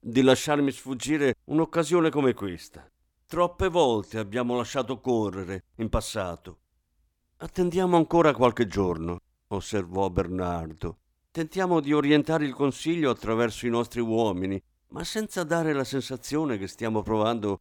di lasciarmi sfuggire un'occasione come questa. Troppe volte abbiamo lasciato correre in passato. Attendiamo ancora qualche giorno, osservò Bernardo. Tentiamo di orientare il consiglio attraverso i nostri uomini. Ma senza dare la sensazione che stiamo provando